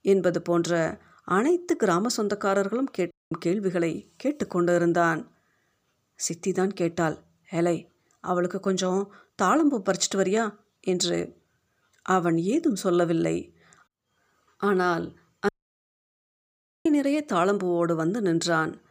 என்பது போன்ற அனைத்து கிராம சொந்தக்காரர்களும் கேட்கும் கேள்விகளை கேட்டுக்கொண்டிருந்தான் சித்திதான் கேட்டாள் ஹெலை அவளுக்கு கொஞ்சம் தாளம்பு பறிச்சிட்டு வரியா என்று அவன் ஏதும் சொல்லவில்லை ஆனால் அன்று கூடை நிறைய தாளம்புவோடு வந்து நின்றான்